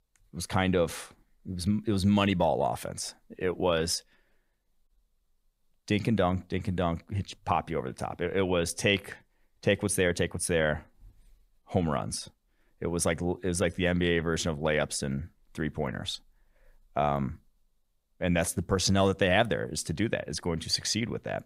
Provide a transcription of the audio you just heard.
It was kind of, it was, it was money ball offense. It was dink and dunk, dink and dunk, hit you, pop you over the top. It, it was take take what's there, take what's there, home runs. It was like it was like the NBA version of layups and three pointers. Um, and that's the personnel that they have there is to do that, is going to succeed with that.